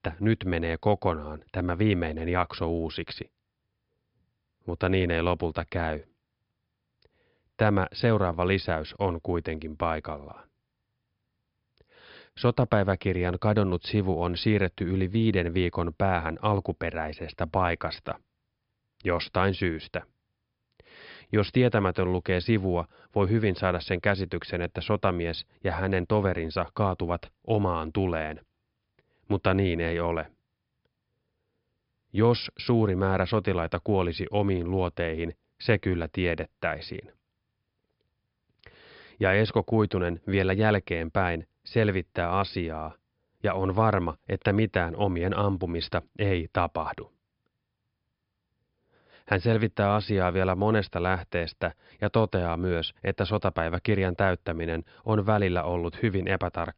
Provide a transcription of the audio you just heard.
nyt menee kokonaan tämä viimeinen jakso uusiksi. Mutta niin ei lopulta käy. Tämä seuraava lisäys on kuitenkin paikallaan. Sotapäiväkirjan kadonnut sivu on siirretty yli viiden viikon päähän alkuperäisestä paikasta. Jostain syystä. Jos tietämätön lukee sivua, voi hyvin saada sen käsityksen, että sotamies ja hänen toverinsa kaatuvat omaan tuleen. Mutta niin ei ole. Jos suuri määrä sotilaita kuolisi omiin luoteihin, se kyllä tiedettäisiin. Ja Esko Kuitunen vielä jälkeenpäin selvittää asiaa ja on varma, että mitään omien ampumista ei tapahdu. Hän selvittää asiaa vielä monesta lähteestä ja toteaa myös, että sotapäiväkirjan täyttäminen on välillä ollut hyvin